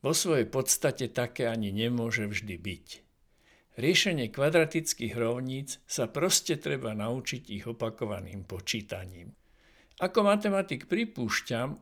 Vo svojej podstate také ani nemôže vždy byť. Riešenie kvadratických rovníc sa proste treba naučiť ich opakovaným počítaním. Ako matematik pripúšťam,